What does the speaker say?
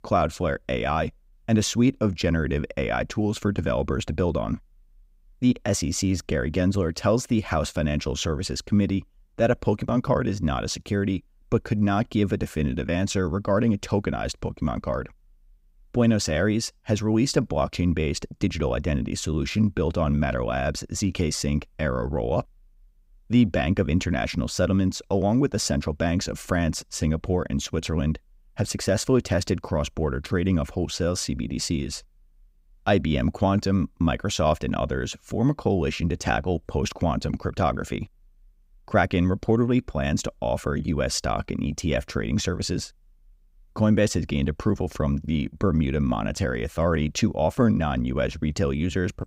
Cloudflare AI, and a suite of generative AI tools for developers to build on. The SEC's Gary Gensler tells the House Financial Services Committee that a Pokemon card is not a security, but could not give a definitive answer regarding a tokenized Pokemon card. Buenos Aires has released a blockchain based digital identity solution built on MatterLab's ZK Sync era roll-up, the Bank of International Settlements, along with the central banks of France, Singapore, and Switzerland, have successfully tested cross border trading of wholesale CBDCs. IBM Quantum, Microsoft, and others form a coalition to tackle post quantum cryptography. Kraken reportedly plans to offer U.S. stock and ETF trading services. Coinbase has gained approval from the Bermuda Monetary Authority to offer non U.S. retail users